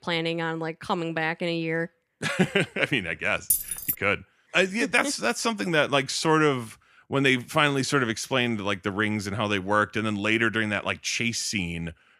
planning on like coming back in a year. I mean, I guess he could. Uh, yeah, that's, that's something that like sort of. When they finally sort of explained like the rings and how they worked. And then later, during that like chase scene